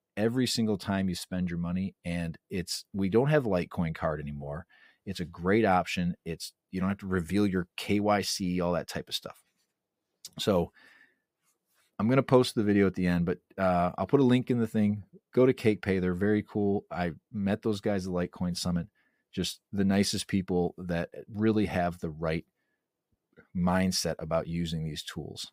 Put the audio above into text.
every single time you spend your money. And it's we don't have Litecoin card anymore. It's a great option. It's you don't have to reveal your KYC, all that type of stuff. So I'm going to post the video at the end, but uh, I'll put a link in the thing. Go to CakePay, they're very cool. I met those guys at Litecoin Summit. Just the nicest people that really have the right mindset about using these tools.